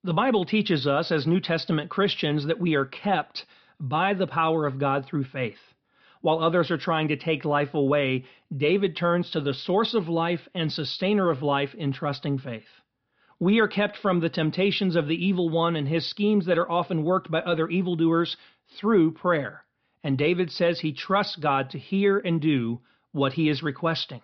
The Bible teaches us as New Testament Christians that we are kept by the power of God through faith. While others are trying to take life away, David turns to the source of life and sustainer of life in trusting faith. We are kept from the temptations of the evil one and his schemes that are often worked by other evildoers through prayer. And David says he trusts God to hear and do what he is